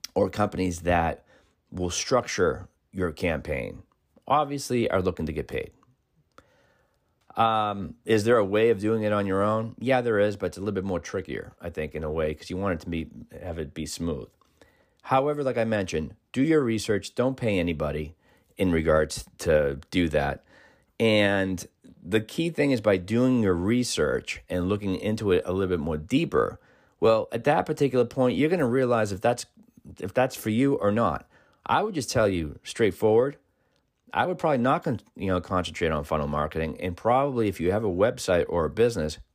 or companies that will structure your campaign obviously are looking to get paid um, is there a way of doing it on your own yeah there is but it's a little bit more trickier i think in a way because you want it to be, have it be smooth however like i mentioned do your research don't pay anybody in regards to do that. And the key thing is by doing your research and looking into it a little bit more deeper, well, at that particular point, you're gonna realize if that's if that's for you or not. I would just tell you straightforward I would probably not con- you know, concentrate on funnel marketing. And probably if you have a website or a business,